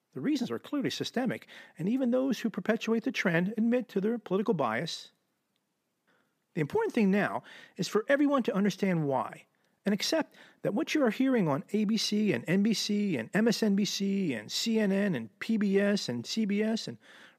The reasons are clearly systemic, and even those who perpetuate the trend admit to their political bias. The important thing now is for everyone to understand why and accept that what you are hearing on ABC and NBC and MSNBC and CNN and PBS and CBS and